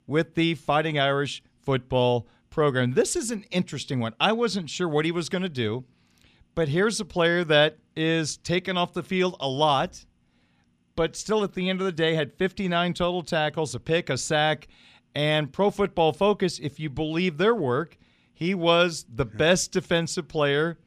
with the Fighting Irish football program. This is an interesting one. I wasn't sure what he was going to do, but here's a player that is taken off the field a lot, but still at the end of the day had 59 total tackles, a pick, a sack. And Pro Football Focus, if you believe their work, he was the best defensive player